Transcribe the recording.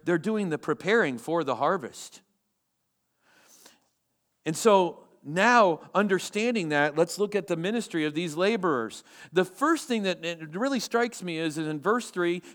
they're doing the preparing for the harvest. And so now, understanding that, let's look at the ministry of these laborers. The first thing that really strikes me is that in verse 3,